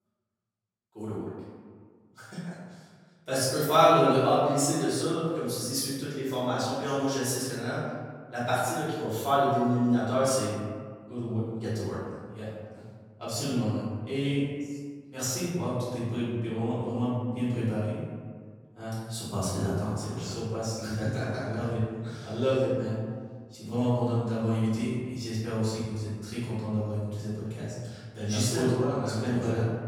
Go to work. tu peux faire le ABC de ça là. comme tu dis suivre toutes les formations puis moi je sais que la partie là, qui va faire le dénominateur dé- c'est go to work get to work man yeah absolument man et merci wow tu t'es prêt, yeah. vraiment, vraiment bien préparé hein? surpasse les attentes yeah. au... surpasse les attentes I love it I love it man je suis vraiment wow. content de t'avoir invité et j'espère aussi que vous êtes très content d'avoir écouté ce podcast. Ben, merci pour à toi, merci plein de valeur.